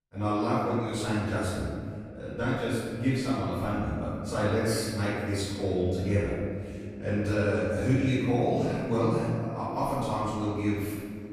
and I love what you were saying, Justin. Uh, don't just give someone a phone number. Say, let's make this call together. Yeah. And uh, who do you call? Well, oftentimes we'll give